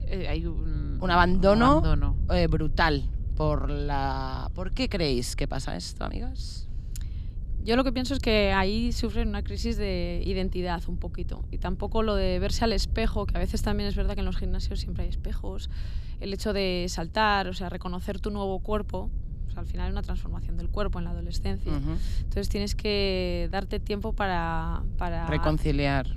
eh, hay un. Un abandono, un abandono. Eh, brutal. Por, la... ¿Por qué creéis que pasa esto, amigas? Yo lo que pienso es que ahí sufren una crisis de identidad un poquito. Y tampoco lo de verse al espejo, que a veces también es verdad que en los gimnasios siempre hay espejos. El hecho de saltar, o sea, reconocer tu nuevo cuerpo, o sea, al final es una transformación del cuerpo en la adolescencia. Uh-huh. Entonces tienes que darte tiempo para, para. Reconciliar.